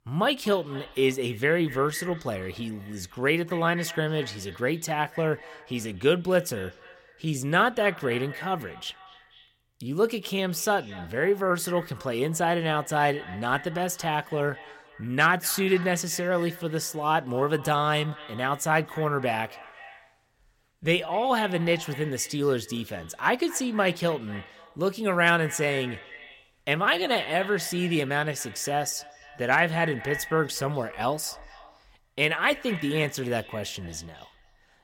mike hilton is a very versatile player. he is great at the line of scrimmage. he's a great tackler. he's a good blitzer. he's not that great in coverage. you look at cam sutton. very versatile. can play inside and outside. not the best tackler. not suited necessarily for the slot. more of a dime. an outside cornerback. They all have a niche within the Steelers defense. I could see Mike Hilton looking around and saying, Am I going to ever see the amount of success that I've had in Pittsburgh somewhere else? And I think the answer to that question is no.